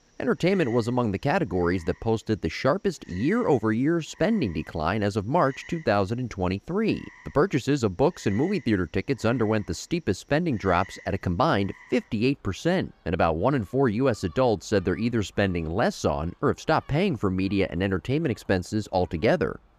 entertainment was among the categories that posted the sharpest year over year spending decline as of March 2023. The purchases of books and movie theater tickets underwent the steepest spending drops at a combined 58%, and about 1 in 4 U.S. adults said they're either spending less on or have stopped paying for media and entertainment expenses altogether.